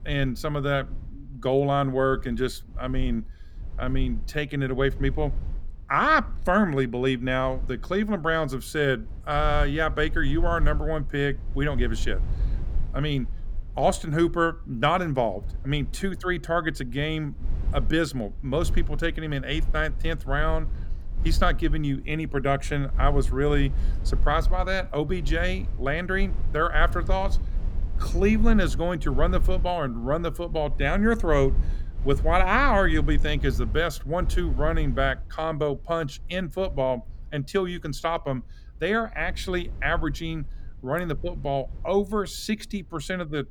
and some of that goal line work and just I mean I mean taking it away from people. I firmly believe now the Cleveland Browns have said, uh yeah, Baker, you are a number one pick. We don't give a shit. I mean, Austin Hooper, not involved. I mean, two, three targets a game, abysmal. Most people taking him in eighth, ninth, tenth round. He's not giving you any production. I was really surprised by that. OBJ, Landry, their afterthoughts. Cleveland is going to run the football and run the football down your throat with what I arguably think is the best one two running back combo punch in football until you can stop them. They are actually averaging running the football over 60% of the